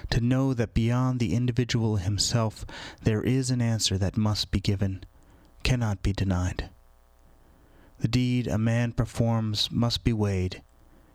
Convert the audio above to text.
to know that beyond the individual himself there is an answer that must be given, cannot be denied. The deed a man performs must be weighed